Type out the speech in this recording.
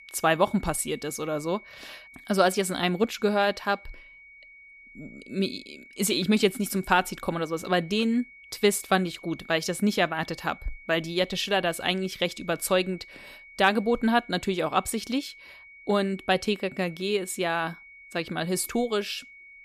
zwei Wochen passiert ist oder so. Also, als ich es in einem Rutsch gehört habe, ich möchte jetzt nicht zum Fazit kommen oder sowas, aber den Twist fand ich gut, weil ich das nicht erwartet habe. Weil die Jette Schiller das eigentlich recht überzeugend dargeboten hat, natürlich auch absichtlich. Und bei TKKG ist ja, sag ich mal, historisch